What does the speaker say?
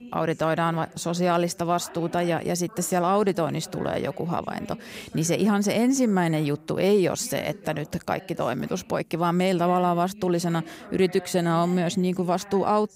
auditoidaan sosiaalista vastuuta ja, ja sitten siellä auditoinnissa tulee joku havainto, niin se ihan se ensimmäinen juttu ei ole se, että nyt kaikki toimitus poikki, vaan meillä vastuullisena yrityksenä on myös niin kuin vastuu